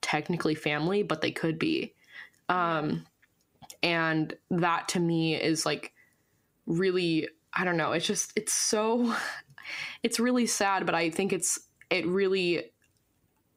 technically family but they could be. Mm-hmm. Um and that to me is like really I don't know, it's just it's so it's really sad but I think it's it really